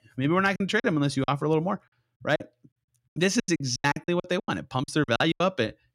maybe we're not going to trade them unless you offer a little more right this is exactly what they want it pumps their value up it,